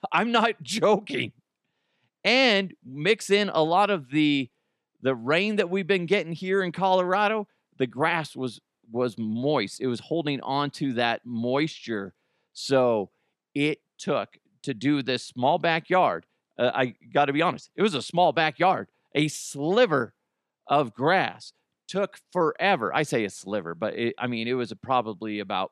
I'm not joking and mix in a lot of the the rain that we've been getting here in colorado the grass was, was moist it was holding on to that moisture so it took to do this small backyard uh, i gotta be honest it was a small backyard a sliver of grass took forever i say a sliver but it, i mean it was probably